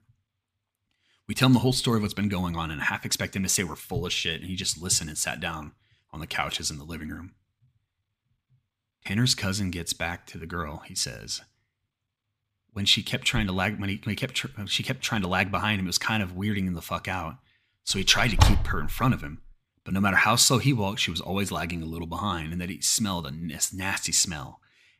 We tell him the whole story of what's been going on and I half expect him to say we're full of shit and he just listened and sat down on the couches in the living room. Henner's cousin gets back to the girl. He says, "When she kept trying to lag, when he, when he kept, tr- when she kept trying to lag behind him. It was kind of weirding him the fuck out. So he tried to keep her in front of him. But no matter how slow he walked, she was always lagging a little behind. And that he smelled a n- nasty smell,